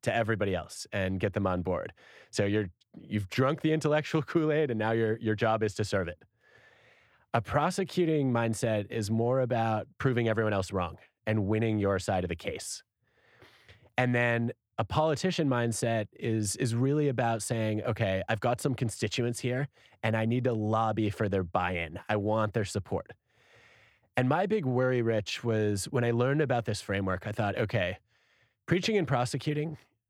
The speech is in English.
to everybody else and get them on board so you're you've drunk the intellectual kool-aid and now your job is to serve it a prosecuting mindset is more about proving everyone else wrong and winning your side of the case and then a politician mindset is, is really about saying okay i've got some constituents here and i need to lobby for their buy-in i want their support and my big worry rich was when i learned about this framework i thought okay preaching and prosecuting